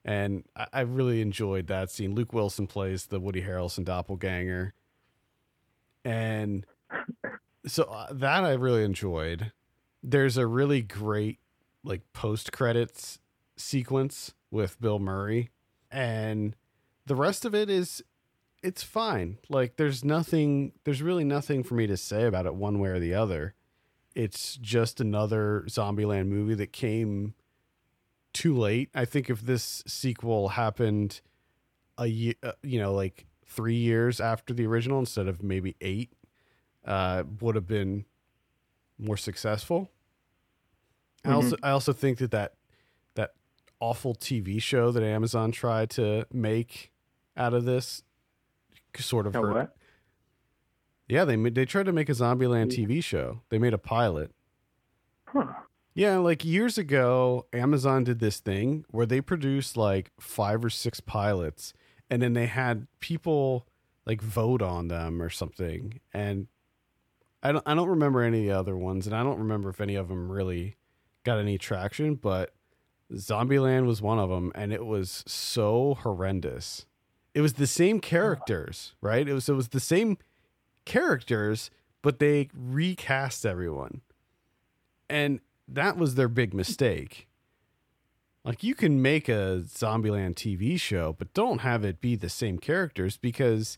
And I, I really enjoyed that scene. Luke Wilson plays the Woody Harrelson doppelganger. And so uh, that I really enjoyed. There's a really great like post credits sequence with Bill Murray. And, the rest of it is, it's fine. Like there's nothing, there's really nothing for me to say about it one way or the other. It's just another Zombieland movie that came too late. I think if this sequel happened a year, you know, like three years after the original, instead of maybe eight, uh, would have been more successful. Mm-hmm. I also, I also think that that, Awful TV show that Amazon tried to make out of this sort of oh, what? Yeah, they they tried to make a Zombie Land yeah. TV show. They made a pilot. Huh. Yeah, like years ago, Amazon did this thing where they produced like five or six pilots and then they had people like vote on them or something. And I don't I don't remember any other ones, and I don't remember if any of them really got any traction, but zombieland was one of them and it was so horrendous it was the same characters right it was, it was the same characters but they recast everyone and that was their big mistake like you can make a zombieland tv show but don't have it be the same characters because